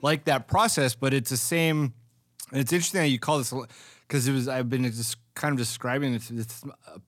like that process, but it's the same and it's interesting that you call this because it was I've been just kind of describing this it, a